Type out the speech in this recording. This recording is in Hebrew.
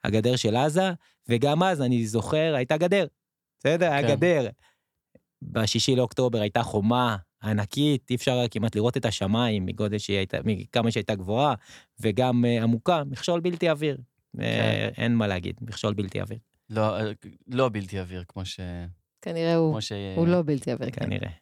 הגדר של עזה, וגם אז אני זוכר, הייתה גדר, בסדר? כן. הגדר. בשישי לאוקטובר הייתה חומה ענקית, אי אפשר כמעט לראות את השמיים מגודל שהיא הייתה, מכמה שהיא הייתה גבוהה, וגם עמוקה, מכשול בלתי אוויר. כן. אין מה להגיד, מכשול בלתי אוויר. לא, לא בלתי אוויר כמו ש... כנראה הוא, ש... הוא לא בלתי אוויר כמו ש...